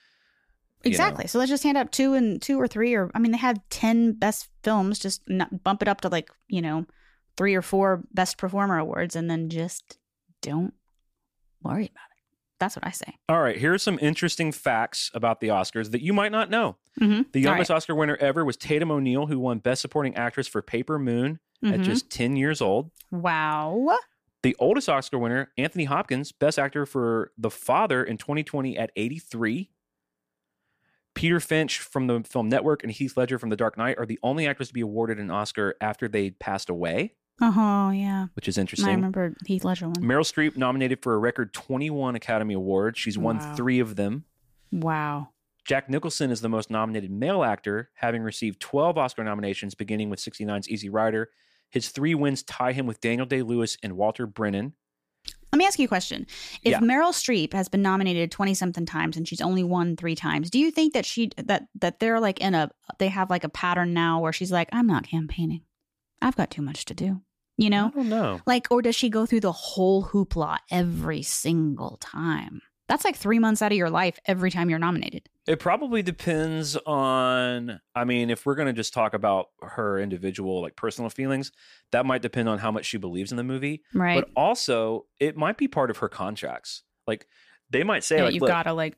Exactly. Know. So let's just hand out two and two or three or I mean, they have ten best films. Just n- bump it up to like you know three or four best performer awards, and then just don't worry about it. That's what I say. All right, here are some interesting facts about the Oscars that you might not know. Mm-hmm. The youngest right. Oscar winner ever was Tatum O'Neal who won Best Supporting Actress for Paper Moon mm-hmm. at just 10 years old. Wow. The oldest Oscar winner, Anthony Hopkins, Best Actor for The Father in 2020 at 83. Peter Finch from the film Network and Heath Ledger from The Dark Knight are the only actors to be awarded an Oscar after they passed away. Oh yeah, which is interesting. I remember Heath Ledger one. Meryl Streep nominated for a record twenty one Academy Awards. She's won wow. three of them. Wow. Jack Nicholson is the most nominated male actor, having received twelve Oscar nominations, beginning with 69's Easy Rider. His three wins tie him with Daniel Day Lewis and Walter Brennan. Let me ask you a question: If yeah. Meryl Streep has been nominated twenty something times and she's only won three times, do you think that she that that they're like in a they have like a pattern now where she's like I'm not campaigning, I've got too much to do. You know? I don't know, like, or does she go through the whole hoopla every single time? That's like three months out of your life every time you're nominated. It probably depends on. I mean, if we're going to just talk about her individual, like, personal feelings, that might depend on how much she believes in the movie, right? But also, it might be part of her contracts. Like, they might say yeah, like, you've got to